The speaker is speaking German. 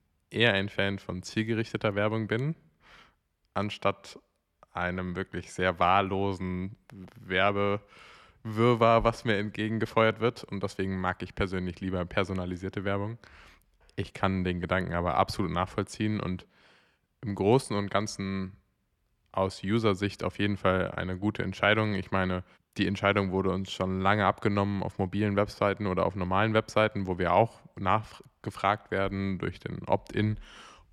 eher ein Fan von zielgerichteter Werbung bin, anstatt einem wirklich sehr wahllosen Werbewirrwarr, was mir entgegengefeuert wird. Und deswegen mag ich persönlich lieber personalisierte Werbung. Ich kann den Gedanken aber absolut nachvollziehen und im Großen und Ganzen aus User-Sicht auf jeden Fall eine gute Entscheidung. Ich meine, die Entscheidung wurde uns schon lange abgenommen auf mobilen Webseiten oder auf normalen Webseiten, wo wir auch nachgefragt werden durch den Opt-in,